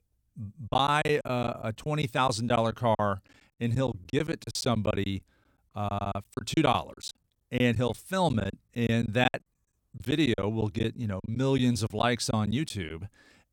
buy a, a twenty thousand dollar car and he'll give it to somebody uh for $2 and he'll film it and that video will get, you know, millions of likes on YouTube.